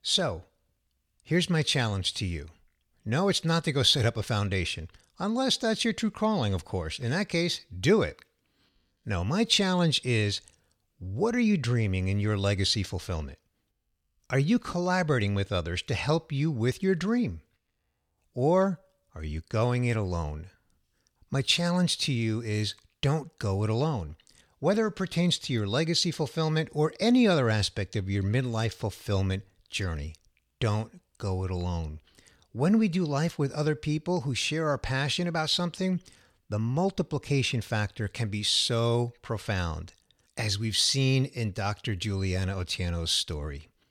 So, here's my challenge to you: No, it's not to go set up a foundation, unless that's your true calling, of course. In that case, do it. Now my challenge is what are you dreaming in your legacy fulfillment? Are you collaborating with others to help you with your dream or are you going it alone? My challenge to you is don't go it alone. Whether it pertains to your legacy fulfillment or any other aspect of your midlife fulfillment journey, don't go it alone. When we do life with other people who share our passion about something, the multiplication factor can be so profound, as we've seen in Dr. Juliana Otieno's story.